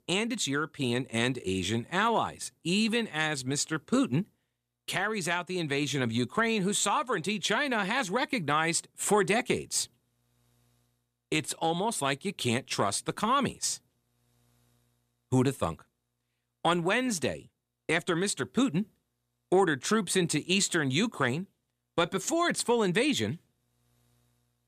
and its European and Asian allies, even as Mr. Putin carries out the invasion of Ukraine, whose sovereignty China has recognized for decades. It's almost like you can't trust the commies. Who to thunk? On Wednesday, after Mr. Putin ordered troops into eastern ukraine but before its full invasion